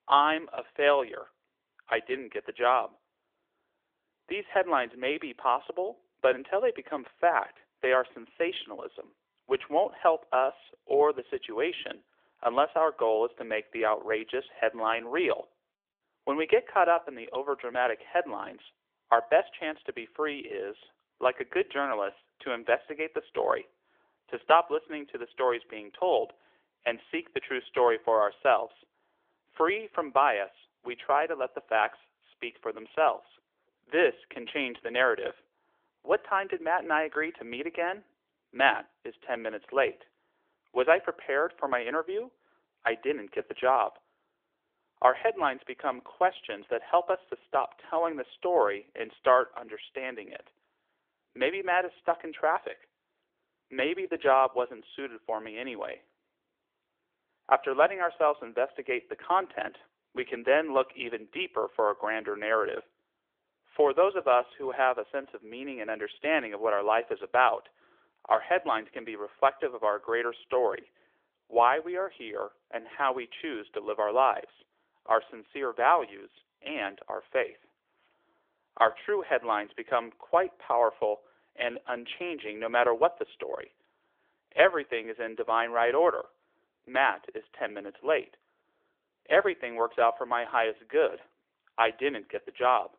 I'm a failure. I didn't get the job. These headlines may be possible, but until they become fact, they are sensationalism, which won't help us or the situation unless our goal is to make the outrageous headline real when we get caught up in the overdramatic headlines our best chance to be free is like a good journalist to investigate the story to stop listening to the stories being told and seek the true story for ourselves free from bias we try to let the facts speak for themselves this can change the narrative what time did matt and i agree to meet again matt is 10 minutes late was I prepared for my interview? I didn't get the job. Our headlines become questions that help us to stop telling the story and start understanding it. Maybe Matt is stuck in traffic. Maybe the job wasn't suited for me anyway. After letting ourselves investigate the content, we can then look even deeper for a grander narrative. For those of us who have a sense of meaning and understanding of what our life is about, our headlines can be reflective of our greater story, why we are here and how we choose to live our lives, our sincere values, and our faith. Our true headlines become quite powerful and unchanging no matter what the story. Everything is in divine right order. Matt is 10 minutes late. Everything works out for my highest good. I didn't get the job.